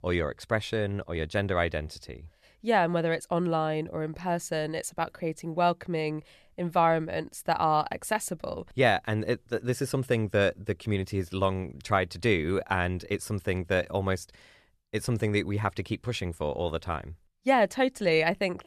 or your expression or your gender identity. yeah and whether it's online or in person it's about creating welcoming environments that are accessible yeah and it, th- this is something that the community has long tried to do and it's something that almost it's something that we have to keep pushing for all the time. Yeah, totally. I think